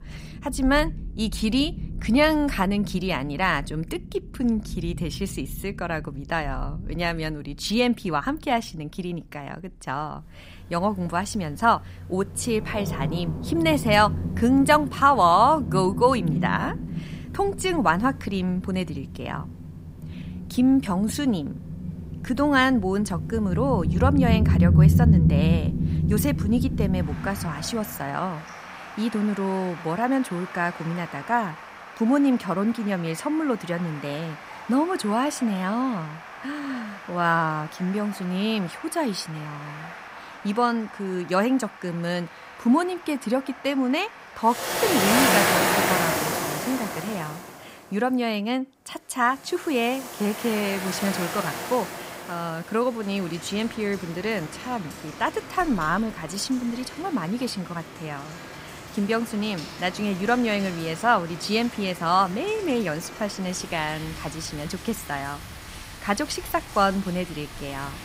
하지만, 이 길이 그냥 가는 길이 아니라 좀 뜻깊은 길이 되실 수 있을 거라고 믿어요. 왜냐하면 우리 GMP와 함께 하시는 길이니까요. 그렇죠? 영어 공부하시면서 5784님 힘내세요. 긍정 파워 고고입니다. 통증 완화 크림 보내 드릴게요. 김병수님. 그동안 모은 적금으로 유럽 여행 가려고 했었는데 요새 분위기 때문에 못 가서 아쉬웠어요. 이 돈으로 뭘 하면 좋을까 고민하다가 부모님 결혼 기념일 선물로 드렸는데 너무 좋아하시네요. 와, 김병수님 효자이시네요. 이번 그 여행 적금은 부모님께 드렸기 때문에 더큰 의미가 되었을 거라고 저는 생각을 해요. 유럽여행은 차차 추후에 계획해 보시면 좋을 것 같고, 어, 그러고 보니 우리 GMP 분들은 참이 따뜻한 마음을 가지신 분들이 정말 많이 계신 것 같아요. 김병수님, 나중에 유럽여행을 위해서 우리 GMP에서 매일매일 연습하시는 시간 가지시면 좋겠어요. 가족식사권 보내드릴게요.